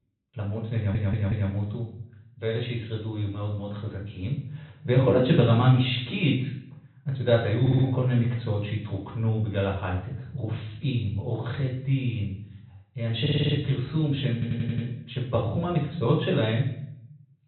למות והם ימותו, ואלה שישרדו יהיו מאוד מאוד חזקים. ויכול להיות שברמה משקית, את יודעת, היו כל מיני מקצועות שהתרוקנו בגלל ההייטק. רופאים, עורכי דין, אנשי פרסום שברחו מהמקצועות שלהם.